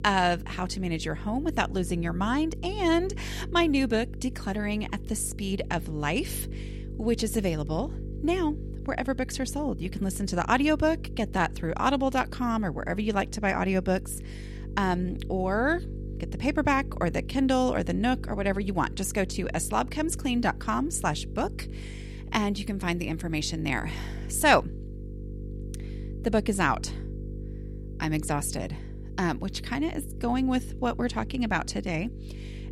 of how to manage your home without losing your mind, and my new book, Decluttering at the Speed of Life, which is available now wherever books are sold. You can listen to the audiobook, get that through audible.com or wherever you like to buy audiobooks, um, or get the paperback or the Kindle or the Nook or whatever you want. Just go to slash book and you can find the information there. So the book is out. I'm exhausted. Um, which kind of is going with what we're talking about today